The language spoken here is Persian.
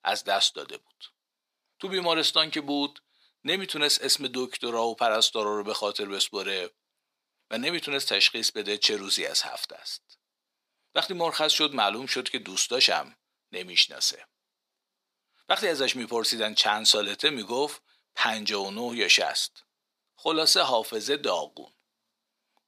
از دست داده بود. تو بیمارستان که بود نمیتونست اسم دکترا و پرستارا رو به خاطر بسپره و نمیتونست تشخیص بده چه روزی از هفته است. وقتی مرخص شد معلوم شد که دوستاشم نمیشناسه. وقتی ازش میپرسیدن چند سالته میگفت 59 یا 60 خلاصه حافظه داغون